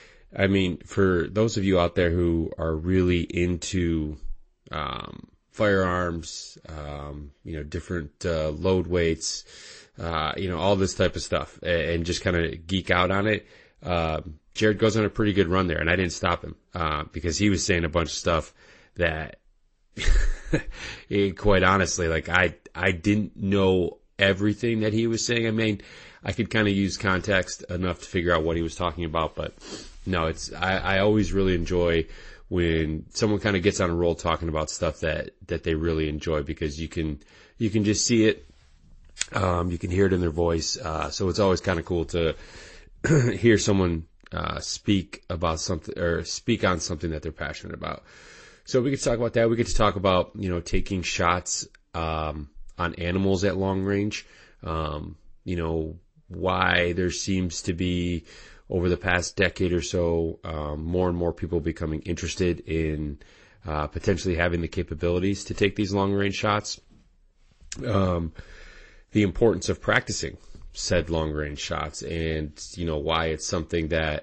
i mean for those of you out there who are really into um, firearms um, you know different uh, load weights uh you know all this type of stuff and, and just kind of geek out on it uh, jared goes on a pretty good run there and i didn't stop him uh, because he was saying a bunch of stuff that it, quite honestly, like I I didn't know everything that he was saying. I mean, I could kind of use context enough to figure out what he was talking about, but no it's I, I always really enjoy when someone kind of gets on a roll talking about stuff that that they really enjoy because you can you can just see it. Um, you can hear it in their voice. Uh, so it's always kind of cool to hear someone uh, speak about something or speak on something that they're passionate about so we get to talk about that we get to talk about you know taking shots um, on animals at long range um, you know why there seems to be over the past decade or so um, more and more people becoming interested in uh, potentially having the capabilities to take these long range shots um, the importance of practicing said long range shots and you know why it's something that